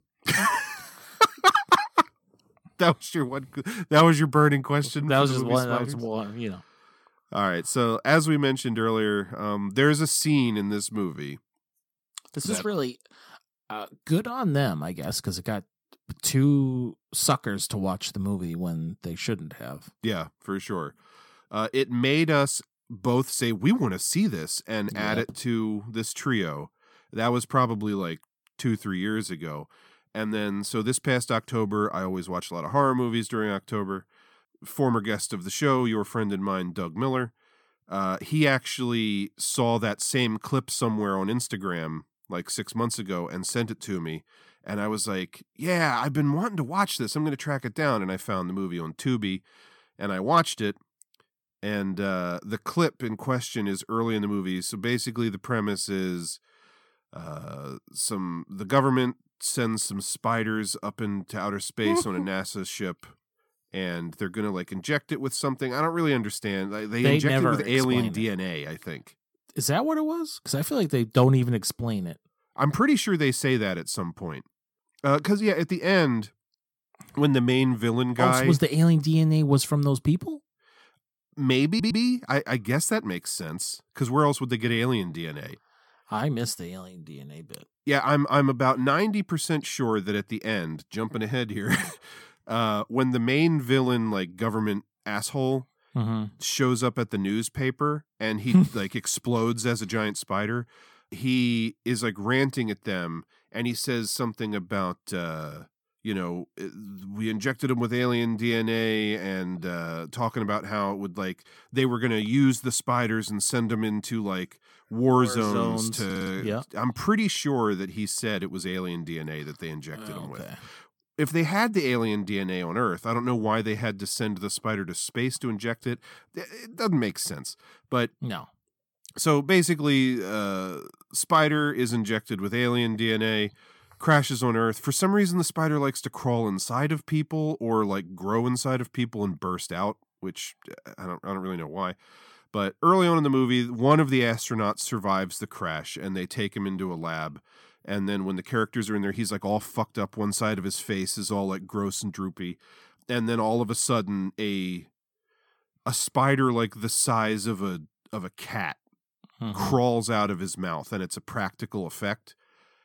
that was your one. That was your burning question. That was just one. Spires? That was one. You know. All right. So, as we mentioned earlier, um, there's a scene in this movie. This that... is really uh, good on them, I guess, because it got two suckers to watch the movie when they shouldn't have. Yeah, for sure. Uh, it made us both say, we want to see this and yep. add it to this trio. That was probably like two, three years ago. And then, so this past October, I always watch a lot of horror movies during October. Former guest of the show, your friend and mine, Doug Miller, uh, he actually saw that same clip somewhere on Instagram like six months ago, and sent it to me. And I was like, "Yeah, I've been wanting to watch this. I'm going to track it down." And I found the movie on Tubi, and I watched it. And uh, the clip in question is early in the movie. So basically, the premise is uh, some the government sends some spiders up into outer space on a NASA ship. And they're gonna like inject it with something. I don't really understand. They, they inject it with alien it. DNA. I think is that what it was? Because I feel like they don't even explain it. I'm pretty sure they say that at some point. Because uh, yeah, at the end, when the main villain got was the alien DNA was from those people. Maybe I, I guess that makes sense. Because where else would they get alien DNA? I miss the alien DNA bit. Yeah, I'm I'm about ninety percent sure that at the end, jumping ahead here. Uh, when the main villain, like government asshole, mm-hmm. shows up at the newspaper and he like explodes as a giant spider, he is like ranting at them and he says something about uh you know we injected him with alien DNA and uh talking about how it would like they were going to use the spiders and send them into like war, war zones. zones. To, yep. I'm pretty sure that he said it was alien DNA that they injected okay. him with if they had the alien dna on earth i don't know why they had to send the spider to space to inject it it doesn't make sense but no so basically uh spider is injected with alien dna crashes on earth for some reason the spider likes to crawl inside of people or like grow inside of people and burst out which i don't i don't really know why but early on in the movie one of the astronauts survives the crash and they take him into a lab and then when the characters are in there he's like all fucked up one side of his face is all like gross and droopy and then all of a sudden a a spider like the size of a of a cat mm-hmm. crawls out of his mouth and it's a practical effect